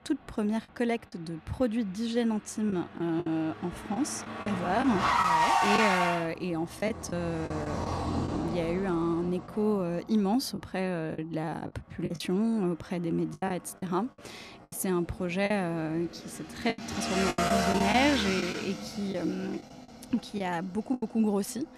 toute première collecte de produits d'hygiène intime euh, en France, ever. Ouais. Et, euh, et en fait, il euh, y a eu un écho euh, immense auprès euh, de la population, auprès des médias, etc. Et c'est un projet euh, qui s'est très vite transformé en boule de neige et, et qui. Euh, qui a beaucoup, beaucoup grossi. Et,